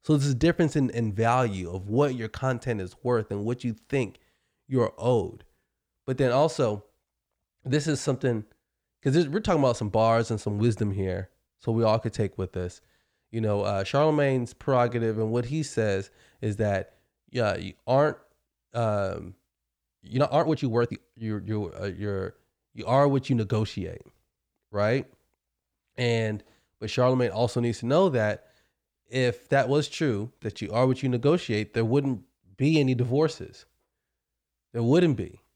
so there's a difference in, in value of what your content is worth and what you think you're owed but then also this is something because we're talking about some bars and some wisdom here, so we all could take with this. you know, uh, Charlemagne's prerogative and what he says is that, yeah, you aren't, um, you know, aren't what you worth. You you you uh, you are what you negotiate, right? And but Charlemagne also needs to know that if that was true, that you are what you negotiate, there wouldn't be any divorces. There wouldn't be